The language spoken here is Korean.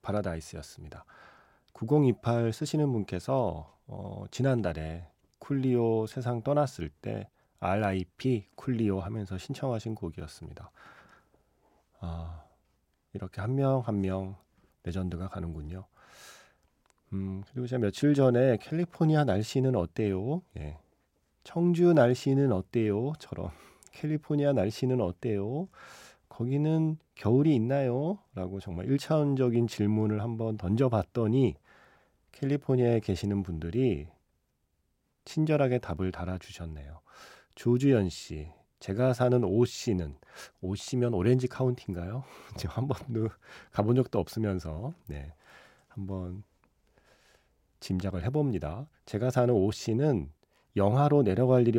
바라다이스였습니다. 9028 쓰시는 분께서 어, 지난달에 쿨리오 세상 떠났을 때 R.I.P. 쿨리오 하면서 신청하신 곡이었습니다. 아, 이렇게 한명한명 한명 레전드가 가는군요. 음, 그리고 제가 며칠 전에 캘리포니아 날씨는 어때요? 네. 청주 날씨는 어때요?처럼 캘리포니아 날씨는 어때요? 거기는 겨울이 있나요? 라고 정말 1차원적인 질문을 한번 던져봤더니 캘리포니아에 계시는 분들이 친절하게 답을 달아주셨네요. 조주연 씨, 제가 사는 오 씨는 오 씨면 오렌지 카운티인가요? 지금 한 번도 가본 적도 없으면서 네한번 짐작을 해봅니다. 제가 사는 오 씨는 영하로 내려갈